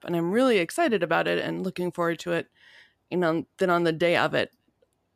and I'm really excited about it and looking forward to it. You know, then on the day of it,